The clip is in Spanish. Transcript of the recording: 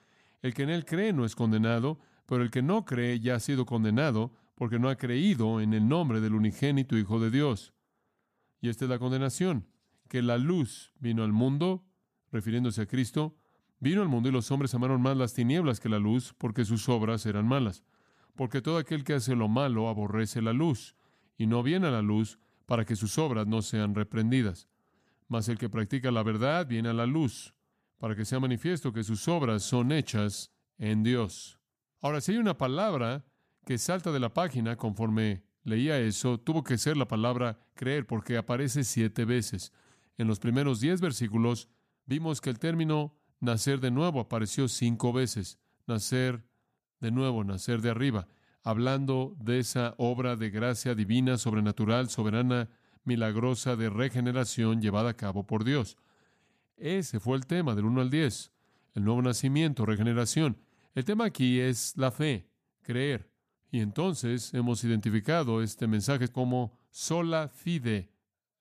El que en él cree no es condenado, pero el que no cree ya ha sido condenado, porque no ha creído en el nombre del unigénito Hijo de Dios. Y esta es la condenación, que la luz vino al mundo, refiriéndose a Cristo, vino al mundo y los hombres amaron más las tinieblas que la luz, porque sus obras eran malas. Porque todo aquel que hace lo malo aborrece la luz y no viene a la luz para que sus obras no sean reprendidas. Mas el que practica la verdad viene a la luz para que sea manifiesto que sus obras son hechas en Dios. Ahora, si hay una palabra que salta de la página, conforme leía eso, tuvo que ser la palabra creer, porque aparece siete veces. En los primeros diez versículos vimos que el término nacer de nuevo apareció cinco veces, nacer de nuevo, nacer de arriba. Hablando de esa obra de gracia divina, sobrenatural, soberana, milagrosa de regeneración llevada a cabo por Dios. Ese fue el tema del 1 al 10, el nuevo nacimiento, regeneración. El tema aquí es la fe, creer. Y entonces hemos identificado este mensaje como sola fide,